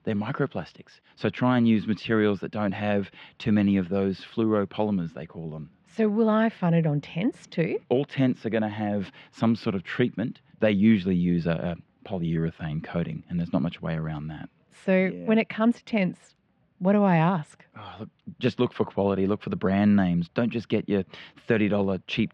they're microplastics so try and use materials that don't have too many of those fluoropolymers they call them so will i find it on tents too all tents are going to have some sort of treatment they usually use a, a polyurethane coating and there's not much way around that so yeah. when it comes to tents what do I ask? Oh, look, just look for quality, look for the brand names. Don't just get your $30 cheap